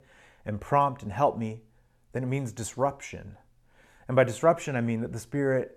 and prompt and help me, then it means disruption. And by disruption, I mean that the Spirit